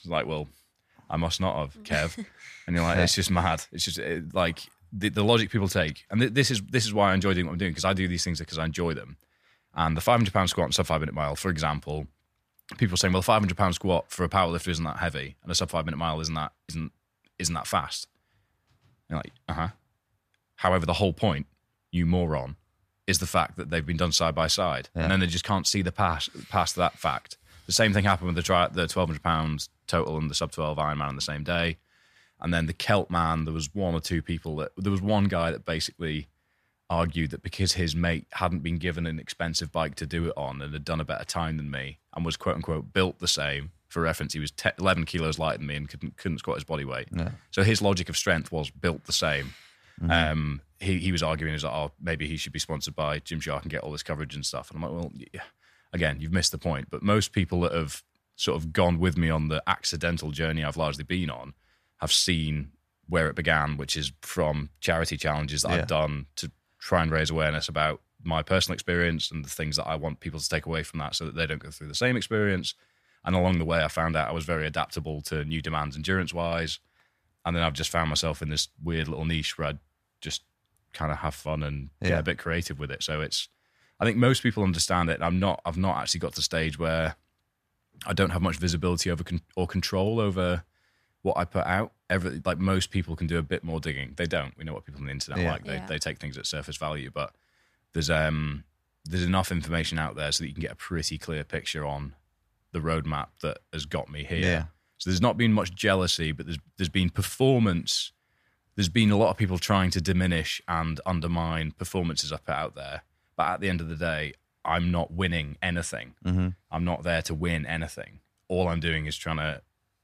Like, well, I must not have, Kev. And you're like, yeah. it's just mad. It's just it, like, the, the logic people take and th- this, is, this is why i enjoy doing what i'm doing because i do these things because i enjoy them and the 500 pound squat and sub five minute mile for example people are saying well a 500 pound squat for a powerlifter isn't that heavy and a sub five minute mile isn't that isn't, isn't that fast and you're like uh-huh however the whole point you moron is the fact that they've been done side by side yeah. and then they just can't see the past past that fact the same thing happened with the, tri- the 1200 pound total and the sub 12 ironman on the same day and then the Celt man, there was one or two people that, there was one guy that basically argued that because his mate hadn't been given an expensive bike to do it on and had done a better time than me and was quote-unquote built the same, for reference, he was 10, 11 kilos lighter than me and couldn't, couldn't squat his body weight. Yeah. So his logic of strength was built the same. Mm-hmm. Um, he, he was arguing, he was like, oh maybe he should be sponsored by Jim Gymshark and get all this coverage and stuff. And I'm like, well, yeah. again, you've missed the point. But most people that have sort of gone with me on the accidental journey I've largely been on I've seen where it began, which is from charity challenges that yeah. I've done to try and raise awareness about my personal experience and the things that I want people to take away from that, so that they don't go through the same experience. And along the way, I found out I was very adaptable to new demands, endurance-wise. And then I've just found myself in this weird little niche where I just kind of have fun and yeah. get a bit creative with it. So it's, I think most people understand it. I'm not. I've not actually got to the stage where I don't have much visibility over con- or control over what I put out. Every, like most people can do a bit more digging they don't we know what people on the internet yeah, like they, yeah. they take things at surface value but there's um there's enough information out there so that you can get a pretty clear picture on the roadmap that has got me here yeah. so there's not been much jealousy but there's there's been performance there's been a lot of people trying to diminish and undermine performances i put out there but at the end of the day i'm not winning anything mm-hmm. i'm not there to win anything all i'm doing is trying to